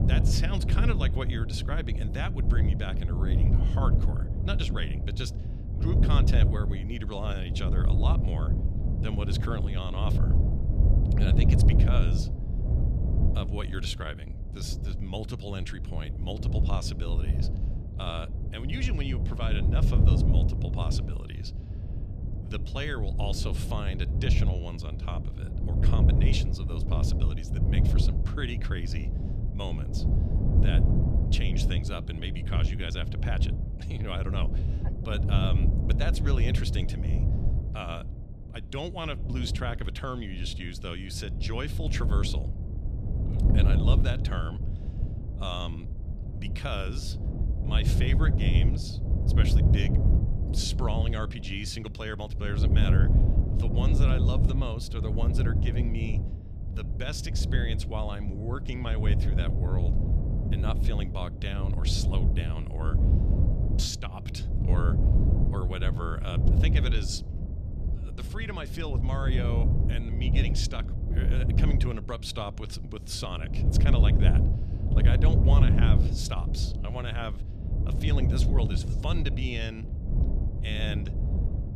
That that sounds kind of like what you're describing. And that would bring me back into rating hardcore, not just rating, but just group content where we need to rely on each other a lot more than what is currently on offer. And I think it's because of what you're describing this, this multiple entry point, multiple possibilities. Uh, and when usually, when you provide enough of those multiple possibilities, the player will also find additional ones on top of it, or combinations of those possibilities that make for some pretty crazy moments that change things up and maybe cause you guys have to patch it. you know, I don't know, but um, but that's really interesting to me. Uh, I don't want to lose track of a term you just used, though. You said joyful traversal, mm. and I love that term um, because my favorite games, especially big. Sprawling RPG, single player, multiplayer doesn't matter. The ones that I love the most are the ones that are giving me the best experience while I'm working my way through that world and not feeling bogged down or slowed down or stopped or or whatever. Uh, think of it as the freedom I feel with Mario and me getting stuck, uh, coming to an abrupt stop with with Sonic. It's kind of like that. Like I don't want to have stops. I want to have a feeling this world is fun to be in and